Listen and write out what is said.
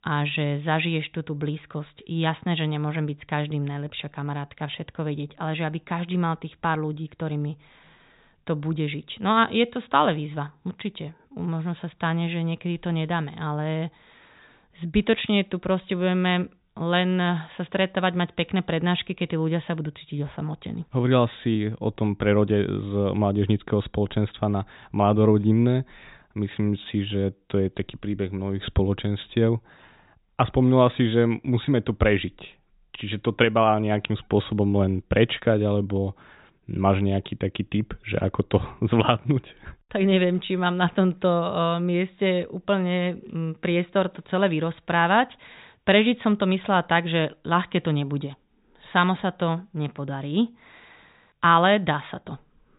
a že zažiješ tu tú, tú blízkosť. I jasné, že nemôžem byť s každým najlepšia kamarátka, všetko vedieť, ale že aby každý mal tých pár ľudí, ktorými to bude žiť. No a je to stále výzva, určite. Možno sa stane, že niekedy to nedáme, ale zbytočne tu proste budeme len sa stretávať, mať pekné prednášky, keď tí ľudia sa budú cítiť osamotení. Hovorila si o tom prerode z mládežnického spoločenstva na mladorodinné. Myslím si, že to je taký príbeh mnohých spoločenstiev a spomínala si, že musíme to prežiť. Čiže to treba nejakým spôsobom len prečkať, alebo máš nejaký taký typ, že ako to zvládnuť? Tak neviem, či mám na tomto mieste úplne priestor to celé vyrozprávať. Prežiť som to myslela tak, že ľahké to nebude. Samo sa to nepodarí, ale dá sa to.